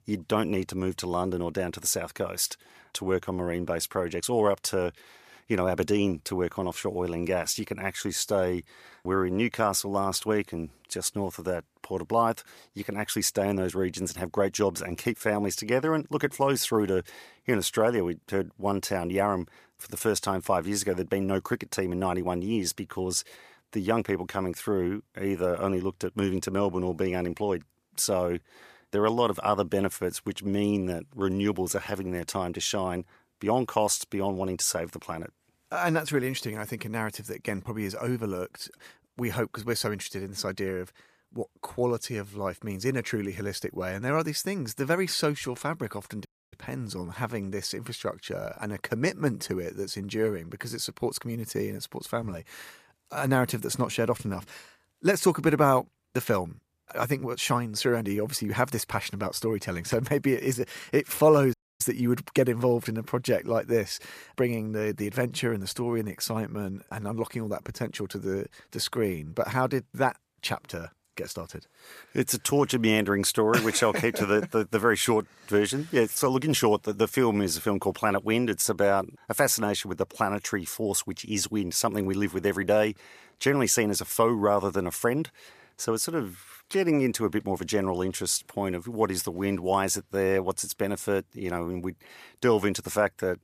you don't need to move to London or down to the south coast to work on marine based projects or up to you know, Aberdeen to work on offshore oil and gas. You can actually stay, we were in Newcastle last week and just north of that, Port of Blythe, you can actually stay in those regions and have great jobs and keep families together and look at flows through to, in Australia, we heard one town, Yarram, for the first time five years ago, there'd been no cricket team in 91 years because the young people coming through either only looked at moving to Melbourne or being unemployed. So there are a lot of other benefits which mean that renewables are having their time to shine beyond costs, beyond wanting to save the planet. And that's really interesting. I think a narrative that, again, probably is overlooked. We hope because we're so interested in this idea of what quality of life means in a truly holistic way. And there are these things, the very social fabric often depends on having this infrastructure and a commitment to it that's enduring because it supports community and it supports family. A narrative that's not shared often enough. Let's talk a bit about the film. I think what shines through, Andy, obviously you have this passion about storytelling. So maybe it, is a, it follows that you would get involved in a project like this, bringing the, the adventure and the story and the excitement and unlocking all that potential to the the screen. But how did that chapter get started? It's a torture meandering story, which I'll keep to the, the, the, the very short version. Yeah, so looking short, the, the film is a film called Planet Wind. It's about a fascination with the planetary force, which is wind, something we live with every day, generally seen as a foe rather than a friend. So it's sort of getting into a bit more of a general interest point of what is the wind, why is it there what's its benefit you know and we delve into the fact that